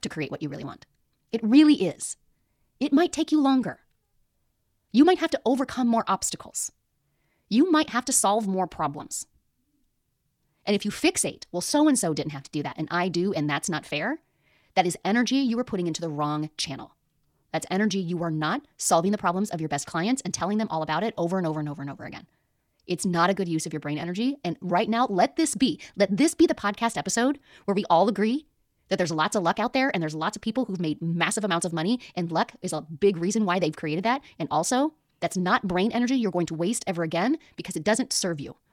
to create what you really want. It really is. It might take you longer. You might have to overcome more obstacles. You might have to solve more problems. And if you fixate, well, so and so didn't have to do that, and I do, and that's not fair, that is energy you were putting into the wrong channel. That's energy you are not solving the problems of your best clients and telling them all about it over and over and over and over again it's not a good use of your brain energy and right now let this be let this be the podcast episode where we all agree that there's lots of luck out there and there's lots of people who've made massive amounts of money and luck is a big reason why they've created that and also that's not brain energy you're going to waste ever again because it doesn't serve you